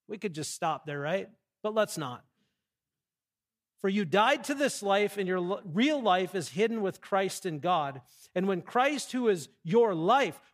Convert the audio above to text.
We could just stop there, right? But let's not for you died to this life and your real life is hidden with christ in god and when christ who is your life